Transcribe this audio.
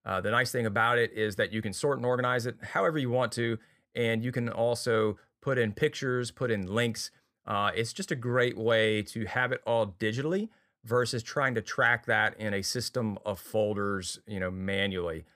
uh, the nice thing about it is that you can sort and organize it however you want to and you can also put in pictures, put in links, uh, it's just a great way to have it all digitally versus trying to track that in a system of folders, you know, manually.